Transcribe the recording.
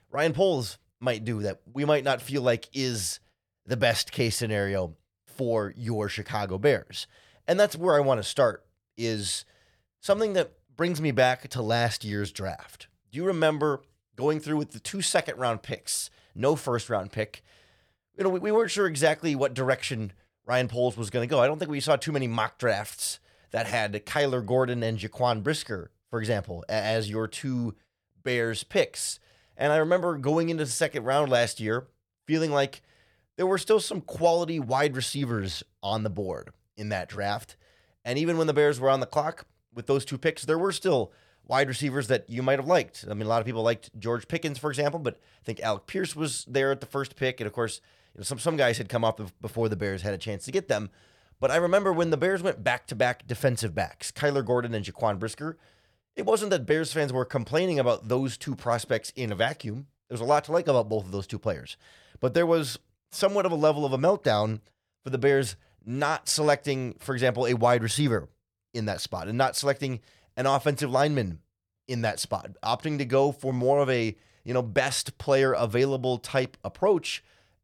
Ryan Poles might do that we might not feel like is the best case scenario. For your Chicago Bears. And that's where I want to start is something that brings me back to last year's draft. Do you remember going through with the two second round picks, no first round pick? You know, we weren't sure exactly what direction Ryan Poles was going to go. I don't think we saw too many mock drafts that had Kyler Gordon and Jaquan Brisker, for example, as your two Bears picks. And I remember going into the second round last year feeling like, there were still some quality wide receivers on the board in that draft, and even when the Bears were on the clock with those two picks, there were still wide receivers that you might have liked. I mean, a lot of people liked George Pickens, for example. But I think Alec Pierce was there at the first pick, and of course, you know, some some guys had come off before the Bears had a chance to get them. But I remember when the Bears went back to back defensive backs, Kyler Gordon and Jaquan Brisker. It wasn't that Bears fans were complaining about those two prospects in a vacuum. There was a lot to like about both of those two players, but there was. Somewhat of a level of a meltdown for the Bears not selecting, for example, a wide receiver in that spot and not selecting an offensive lineman in that spot, opting to go for more of a, you know, best player available type approach.